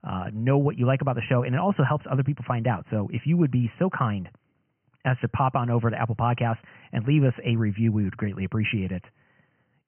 know what you like about the show, and it also helps other people find out. So, if you would be so kind as to pop on over to Apple Podcasts and leave us a review. We would greatly appreciate it.